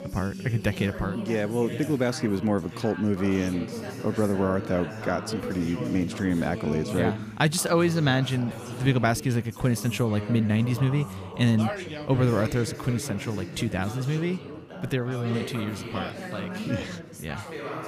apart, like a decade apart. Yeah, well, Big Lebowski was more of a cult movie and. Oh Brother, where art thou got some pretty mainstream accolades, right? Yeah. I just always imagine the Beagle Basket is like a quintessential, like mid 90s movie, and then over Brother Arthur is a quintessential, like 2000s movie, but they're really only two years apart. Like, yeah. yeah,